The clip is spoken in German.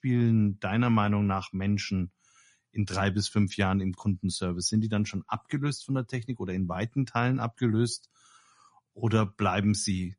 deiner Meinung nach Menschen in drei bis fünf Jahren im Kundenservice? Sind die dann schon abgelöst von der Technik oder in weiten Teilen abgelöst? Oder bleiben sie